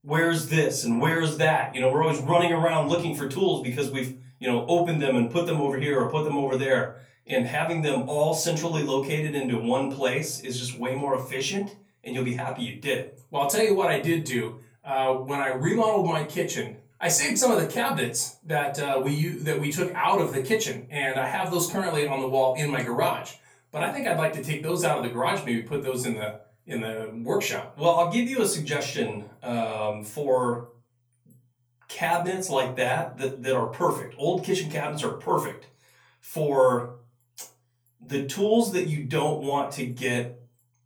where's this and where's that? You know, we're always running around looking for tools because we've, you know, opened them and put them over here or put them over there. And having them all centrally located into one place is just way more efficient. And you'll be happy you did it. Well, I'll tell you what I did do. Uh, when I remodeled my kitchen, I saved some of the cabinets that uh, we u- that we took out of the kitchen, and I have those currently on the wall in my garage. But I think I'd like to take those out of the garage, maybe put those in the. In the workshop? Well, I'll give you a suggestion um, for cabinets like that, that that are perfect. Old kitchen cabinets are perfect for the tools that you don't want to get